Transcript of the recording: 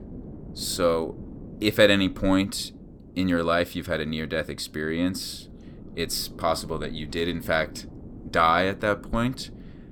So, if at any point in your life you've had a near death experience, it's possible that you did in fact die at that point,